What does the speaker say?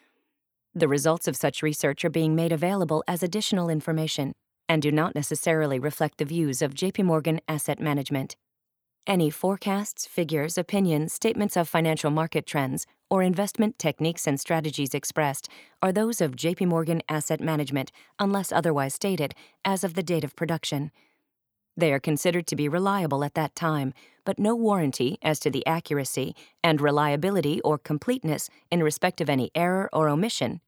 The results of such research are being made available as additional information and do not necessarily reflect the views of J.P. Morgan Asset Management. Any forecasts, figures, opinions, statements of financial market trends or investment techniques and strategies expressed are those of J.P. Morgan Asset Management unless otherwise stated as of the date of production. They are considered to be reliable at that time, but no warranty as to the accuracy and reliability or completeness in respect of any error or omission